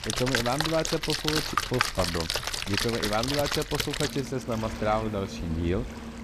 Děkujeme i vám, diváci a posluchači. Post, Děkujeme i vám, diváci a posluchači, že jste s náma strávili další díl.